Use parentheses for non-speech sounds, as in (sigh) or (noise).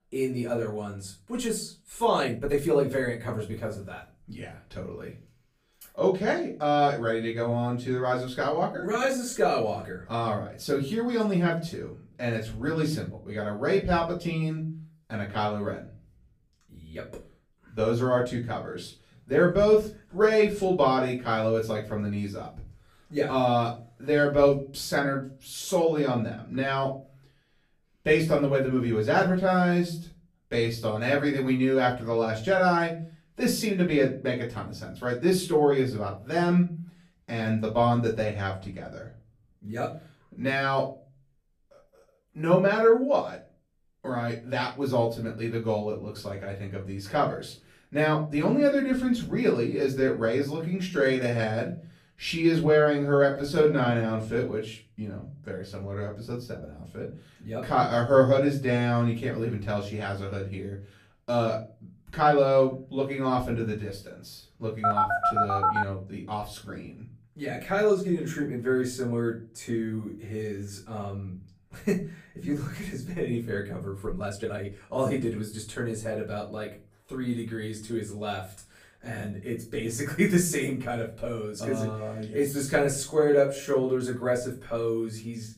in the other ones which is fine but they feel like variant covers because of that yeah totally okay uh ready to go on to the rise of skywalker rise of skywalker all right so here we only have two and it's really simple we got a ray palpatine and a kylo ren yep those are our two covers they're both ray full body kylo it's like from the knees up yeah uh they're both centered solely on them now based on the way the movie was advertised, based on everything we knew after the last jedi, this seemed to be a make a ton of sense, right? This story is about them and the bond that they have together. Yep. Now no matter what, right? That was ultimately the goal it looks like I think of these covers. Now, the only other difference really is that Rey is looking straight ahead. She is wearing her episode 9 outfit which you know very similar to episode 7 outfit. Yep. Ky- uh, her hood is down. You can't really even tell she has a hood here. Uh Kylo looking off into the distance, looking off to the, you know, the off-screen. Yeah, Kylo's getting a treatment very similar to his um (laughs) if you look at his Vanity Fair cover from last Jedi, all he did was just turn his head about like 3 degrees to his left and it's basically the same kind of pose cuz uh, it, it's yes. this kind of squared up shoulders aggressive pose he's